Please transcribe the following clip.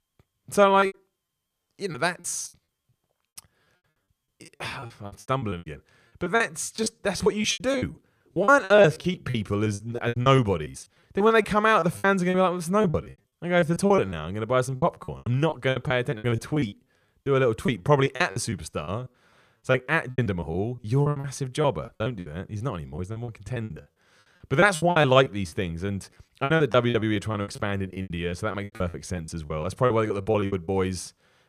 So, I'm like, you know, that's. I'm stumbling again. But that's just, that's what you should do. Why on earth keep people as as nobodies? Then when they come out, the fans are going to be like, well, it's nobody. I'm going to go to the toilet now. I'm going to buy some popcorn. I'm not going to pay attention. I'm going to tweet do a little tweet probably at the superstar saying at jinder mahal you're a massive jobber don't do that he's not anymore he's no more contender but that's why i like these things and i know that wwe are trying to expand in india so that makes perfect sense as well that's probably why they've got the bollywood boys